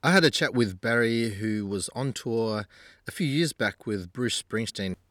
I had a chat with Barry who was on tour a few years back with Bruce Springsteen.